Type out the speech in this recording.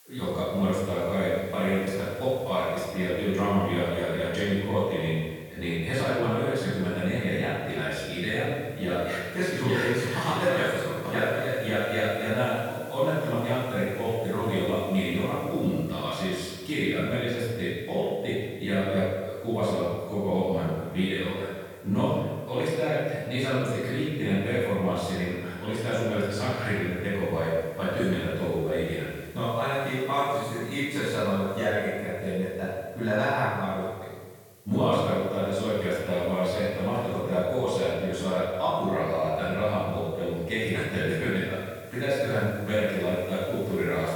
jonka muodostaa kai pari entistä pop-artistia, Bill Drummond ja Jamie ja Cote, niin, niin he sai vuonna 1994 jättiläisidean ja nämä onnettomat jantterit poltti roviolla miljoona puntaa, siis kirjaimellisesti poltti ja, ja kuvasivat koko homman videolle. No, oliko tämä niin sanotusti kriittinen performanssi, niin oliko tämä sun mielestä sankarillinen teko vai tyy? Vai tyhmintä touhua ikinä. No ainakin artistit itse sanoivat jälkikäteen, että kyllä vähän kadutti. Mua askarruttaa tässä oikeastaan vaan se, että mahtoiko tämä K-säätiö saada apurahaa tämän rahanpolttelun kehittelyyn. ja pitäisiköhän meidänkin laittaa